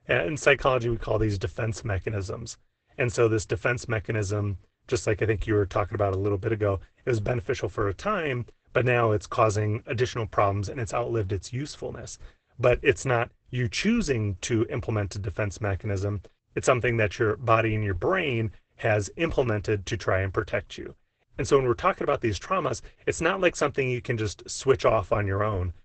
In psychology, we call these defense mechanisms. And so, this defense mechanism, just like I think you were talking about a little bit ago, it was beneficial for a time, but now it's causing additional problems and it's outlived its usefulness. But it's not you choosing to implement a defense mechanism, it's something that your body and your brain has implemented to try and protect you. And so, when we're talking about these traumas, it's not like something you can just switch off on your own.